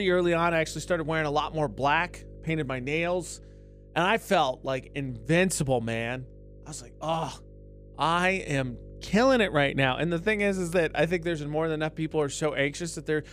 early on, I actually started wearing a lot more black, painted my nails, and I felt like invincible, man. I was like, oh, I am. Killing it right now, and the thing is, is that I think there's more than enough people are so anxious that they're,